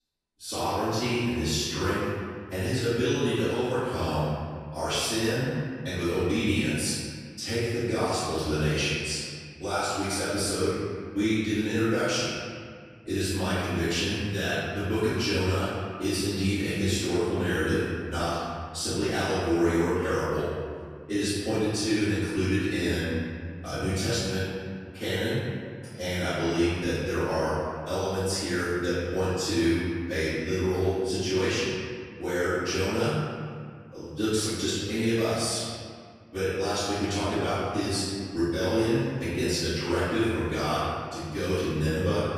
sovereignty and his strength and his ability to overcome our sin and with obedience take the gospel to the nations. Last week's episode we did an introduction it is my conviction that the book of jonah is indeed a historical narrative not simply allegory or a parable it is pointed to and included in a new testament canon and i believe that there are elements here that point to a literal situation where jonah looks like just any of us but last week we talked about his rebellion against a directive from god to go to Nineveh